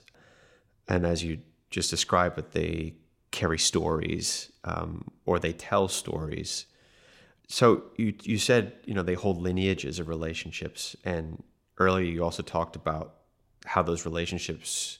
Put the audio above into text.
And as you just described, that they carry stories um, or they tell stories. So you you said you know they hold lineages of relationships. And earlier you also talked about how those relationships